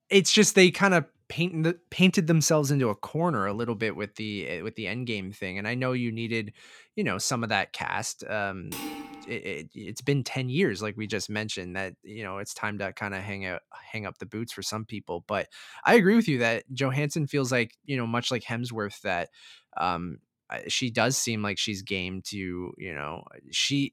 it's just they kind of Painted painted themselves into a corner a little bit with the with the end game thing, and I know you needed you know some of that cast. Um, it, it, it's been ten years, like we just mentioned, that you know it's time to kind of hang out, hang up the boots for some people. But I agree with you that Johansson feels like you know much like Hemsworth that um, she does seem like she's game to you know she